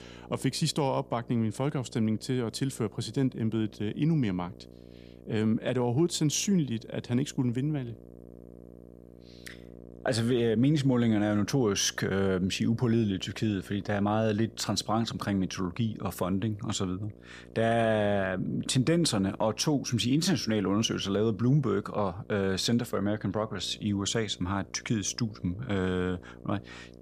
og fik sidste år opbakning i min folkeafstemning til at tilføre præsidentembedet endnu mere magt. Øhm, er det overhovedet sandsynligt, at han ikke skulle vinde valget? Altså, meningsmålingerne er jo notorisk øh, upålidelige i Tyrkiet, fordi der er meget lidt transparens omkring metodologi og funding osv. Og der er tendenserne og to som siger, internationale undersøgelser lavet af Bloomberg og øh, Center for American Progress i USA, som har et tyrkisk studium. Øh,